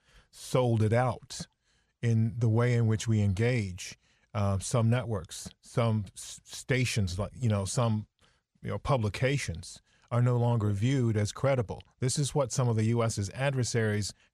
sold it out in the way in which we engage uh, some networks, some stations, like you know, some you know publications. Are no longer viewed as credible. This is what some of the U.S.'s adversaries